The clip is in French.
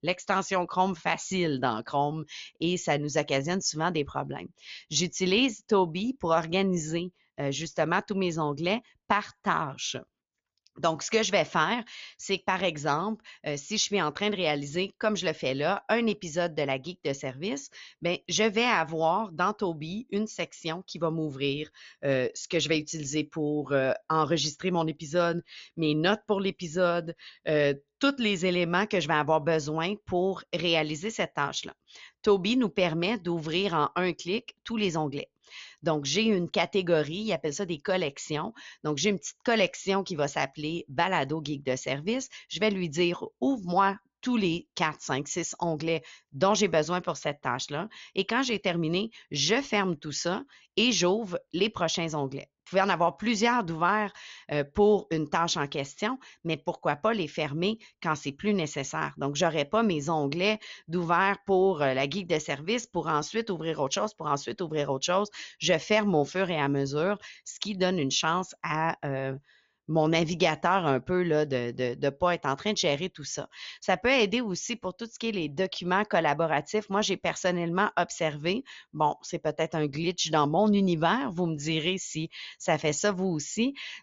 l'extension Chrome facile dans Chrome et ça nous occasionne souvent des problèmes. J'utilise Toby pour organiser justement tous mes onglets par tâche. Donc, ce que je vais faire, c'est que, par exemple, euh, si je suis en train de réaliser, comme je le fais là, un épisode de la geek de service, ben, je vais avoir dans Toby une section qui va m'ouvrir euh, ce que je vais utiliser pour euh, enregistrer mon épisode, mes notes pour l'épisode. Euh, tous les éléments que je vais avoir besoin pour réaliser cette tâche-là. Toby nous permet d'ouvrir en un clic tous les onglets. Donc, j'ai une catégorie, il appelle ça des collections. Donc, j'ai une petite collection qui va s'appeler Balado Geek de Service. Je vais lui dire, ouvre-moi tous les quatre, 5, 6 onglets dont j'ai besoin pour cette tâche-là. Et quand j'ai terminé, je ferme tout ça et j'ouvre les prochains onglets. Vous pouvez en avoir plusieurs d'ouverts pour une tâche en question, mais pourquoi pas les fermer quand c'est plus nécessaire. Donc, je pas mes onglets d'ouverts pour la guide de service, pour ensuite ouvrir autre chose, pour ensuite ouvrir autre chose. Je ferme au fur et à mesure, ce qui donne une chance à... Euh, mon navigateur un peu là de de de pas être en train de gérer tout ça ça peut aider aussi pour tout ce qui est les documents collaboratifs moi j'ai personnellement observé bon c'est peut-être un glitch dans mon univers vous me direz si ça fait ça vous aussi